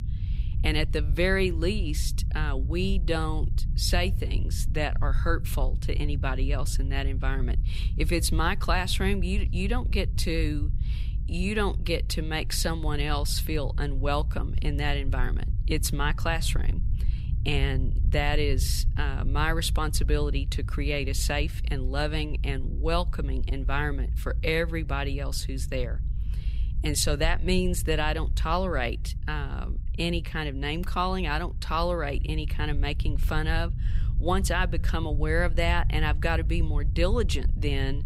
and at the very least, uh, we don't say things that are hurtful to anybody else in that environment. If it's my classroom, you you don't get to you don't get to make someone else feel unwelcome in that environment. It's my classroom and that is uh, my responsibility to create a safe and loving and welcoming environment for everybody else who's there and so that means that i don't tolerate um, any kind of name calling i don't tolerate any kind of making fun of once i become aware of that and i've got to be more diligent then